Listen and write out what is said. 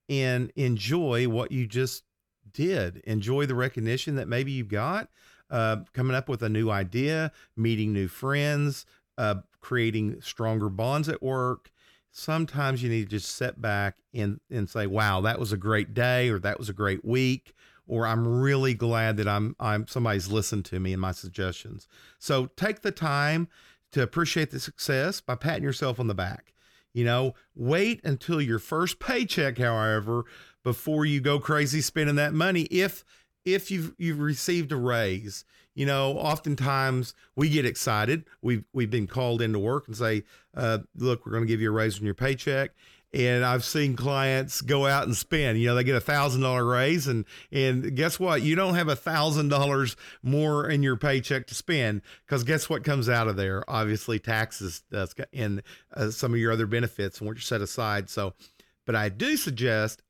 and enjoy what you just did, enjoy the recognition that maybe you've got, uh, coming up with a new idea, meeting new friends, uh, creating stronger bonds at work. Sometimes you need to just sit back and, and say, wow, that was a great day, or that was a great week, or I'm really glad that I'm I'm somebody's listened to me and my suggestions. So take the time to appreciate the success by patting yourself on the back. You know, wait until your first paycheck, however, before you go crazy spending that money. If if you've you've received a raise. You know, oftentimes we get excited. We've we've been called into work and say, uh, "Look, we're going to give you a raise in your paycheck." And I've seen clients go out and spend. You know, they get a thousand dollar raise, and and guess what? You don't have a thousand dollars more in your paycheck to spend because guess what comes out of there? Obviously, taxes and uh, some of your other benefits and what you set aside. So, but I do suggest